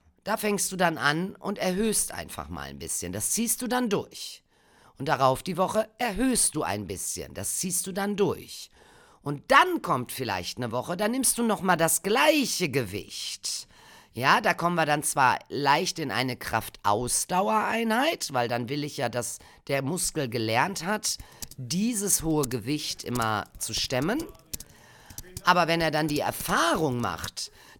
da fängst du dann an und erhöhst einfach mal ein bisschen. Das ziehst du dann durch. Und darauf die Woche erhöhst du ein bisschen. Das ziehst du dann durch. Und dann kommt vielleicht eine Woche, da nimmst du nochmal das gleiche Gewicht. Ja, da kommen wir dann zwar leicht in eine Kraft-Ausdauereinheit, weil dann will ich ja, dass der Muskel gelernt hat, dieses hohe Gewicht immer zu stemmen. Aber wenn er dann die Erfahrung macht,